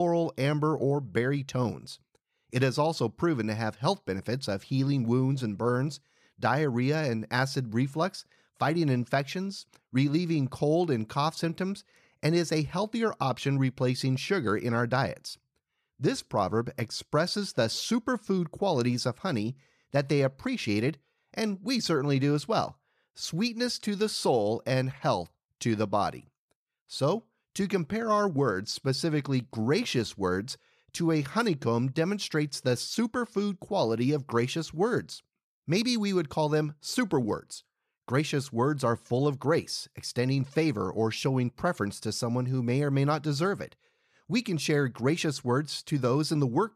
amber, or berry tones. It has also proven to have health benefits of healing wounds and burns, diarrhea and acid reflux, fighting infections, relieving cold and cough symptoms, and is a healthier option replacing sugar in our diets. This proverb expresses the superfood qualities of honey that they appreciated, and we certainly do as well. Sweetness to the soul and health to the body. So, to compare our words, specifically gracious words, to a honeycomb demonstrates the superfood quality of gracious words. Maybe we would call them super words. Gracious words are full of grace, extending favor or showing preference to someone who may or may not deserve it. We can share gracious words to those in the